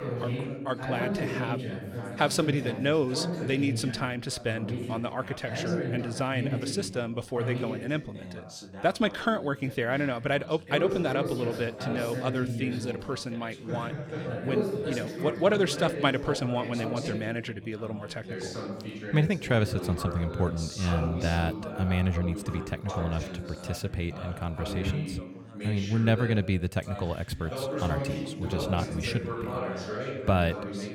are are glad to have have somebody that knows. They need some time to spend on the architecture and design of a system before they go in and implement it. That's my current working theory. I don't know, but I'd op- I'd open that up a little bit to know other things that a person might want. When, you know, what what other stuff might a person want when they want their manager to be a little more technical? I mean, I think Travis hits on something important in that a manager needs to be technical enough to participate in conversations. I mean, we're never gonna be the technical experts on our teams. We're just not and we shouldn't be. But